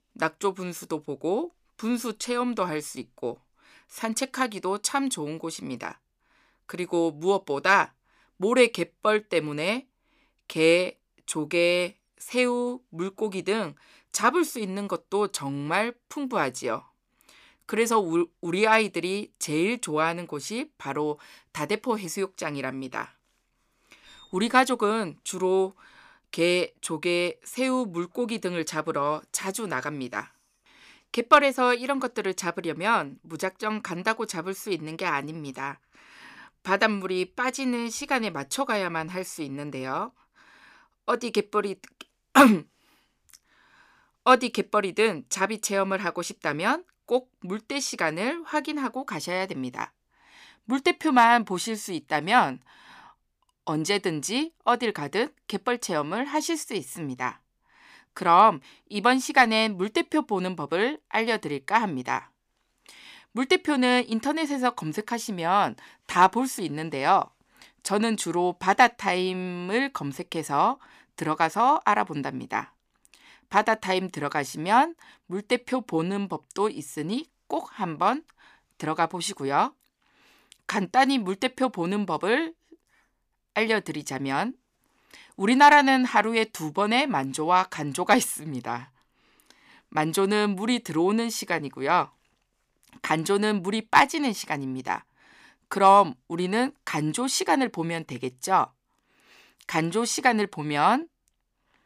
낙조 분수도 보고 분수 체험도 할수 있고 산책하기도 참 좋은 곳입니다. 그리고 무엇보다 모래 갯벌 때문에 개 조개 새우 물고기 등 잡을 수 있는 것도 정말 풍부하지요. 그래서 우리 아이들이 제일 좋아하는 곳이 바로 다대포 해수욕장이랍니다. 우리 가족은 주로 개, 조개, 새우 물고기 등을 잡으러 자주 나갑니다. 갯벌에서 이런 것들을 잡으려면 무작정 간다고 잡을 수 있는 게 아닙니다. 바닷물이 빠지는 시간에 맞춰 가야만 할수 있는데요. 어디 갯벌이 어디 갯벌이든 자비 체험을 하고 싶다면 꼭 물때 시간을 확인하고 가셔야 됩니다. 물대표만 보실 수 있다면 언제든지 어딜 가든 갯벌 체험을 하실 수 있습니다. 그럼 이번 시간엔 물대표 보는 법을 알려드릴까 합니다. 물대표는 인터넷에서 검색하시면 다볼수 있는데요. 저는 주로 바다 타임을 검색해서 들어가서 알아본답니다. 바다타임 들어가시면 물대표 보는 법도 있으니 꼭 한번 들어가 보시고요. 간단히 물대표 보는 법을 알려드리자면, 우리나라는 하루에 두 번의 만조와 간조가 있습니다. 만조는 물이 들어오는 시간이고요. 간조는 물이 빠지는 시간입니다. 그럼 우리는 간조 시간을 보면 되겠죠? 간조 시간을 보면